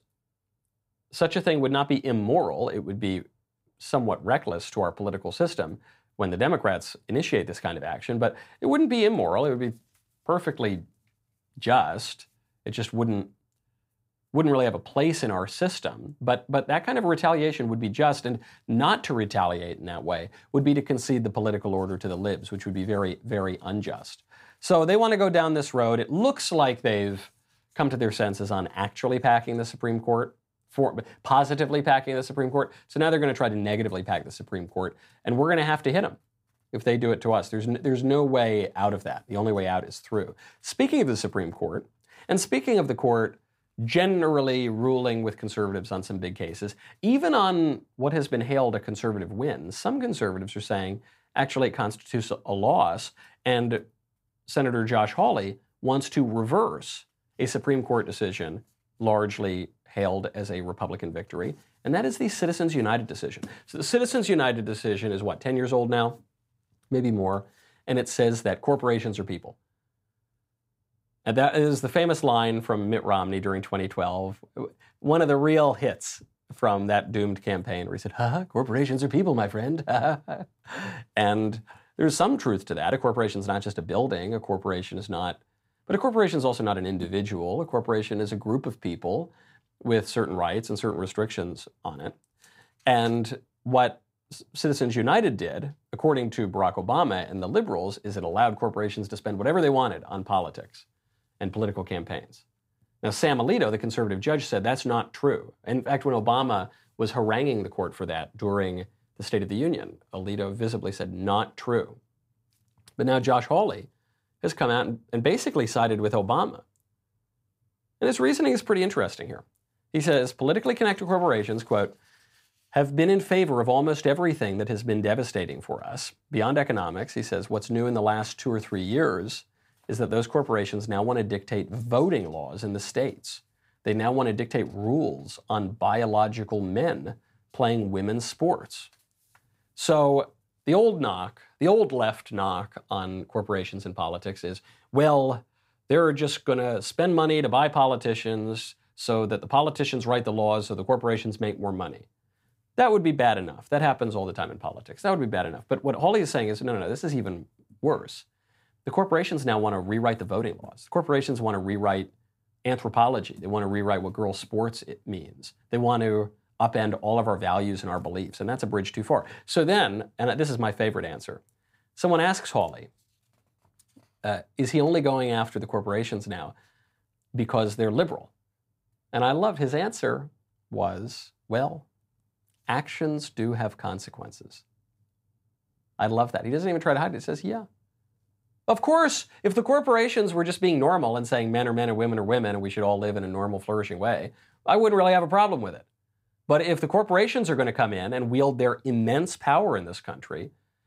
such a thing would not be immoral. It would be somewhat reckless to our political system when the Democrats initiate this kind of action. But it wouldn't be immoral. It would be perfectly just. It just wouldn't. Wouldn't really have a place in our system, but, but that kind of retaliation would be just. And not to retaliate in that way would be to concede the political order to the libs, which would be very, very unjust. So they want to go down this road. It looks like they've come to their senses on actually packing the Supreme Court, for positively packing the Supreme Court. So now they're going to try to negatively pack the Supreme Court. And we're going to have to hit them if they do it to us. There's, n- there's no way out of that. The only way out is through. Speaking of the Supreme Court, and speaking of the court, Generally, ruling with conservatives on some big cases. Even on what has been hailed a conservative win, some conservatives are saying actually it constitutes a loss. And Senator Josh Hawley wants to reverse a Supreme Court decision largely hailed as a Republican victory. And that is the Citizens United decision. So the Citizens United decision is what, 10 years old now, maybe more? And it says that corporations are people. And that is the famous line from Mitt Romney during 2012, one of the real hits from that doomed campaign, where he said, Corporations are people, my friend. and there's some truth to that. A corporation is not just a building, a corporation is not, but a corporation is also not an individual. A corporation is a group of people with certain rights and certain restrictions on it. And what C- Citizens United did, according to Barack Obama and the liberals, is it allowed corporations to spend whatever they wanted on politics. And political campaigns. Now, Sam Alito, the conservative judge, said that's not true. In fact, when Obama was haranguing the court for that during the State of the Union, Alito visibly said, not true. But now Josh Hawley has come out and and basically sided with Obama. And his reasoning is pretty interesting here. He says, politically connected corporations, quote, have been in favor of almost everything that has been devastating for us beyond economics. He says, what's new in the last two or three years. Is that those corporations now want to dictate voting laws in the states? They now want to dictate rules on biological men playing women's sports. So the old knock, the old left knock on corporations in politics is: well, they're just gonna spend money to buy politicians so that the politicians write the laws so the corporations make more money. That would be bad enough. That happens all the time in politics. That would be bad enough. But what Holly is saying is, no, no, no, this is even worse the corporations now want to rewrite the voting laws the corporations want to rewrite anthropology they want to rewrite what girls' sports it means they want to upend all of our values and our beliefs and that's a bridge too far so then and this is my favorite answer someone asks holly uh, is he only going after the corporations now because they're liberal and i love his answer was well actions do have consequences i love that he doesn't even try to hide it he says yeah of course, if the corporations were just being normal and saying men are men and women are women and we should all live in a normal, flourishing way, I wouldn't really have a problem with it. But if the corporations are going to come in and wield their immense power in this country,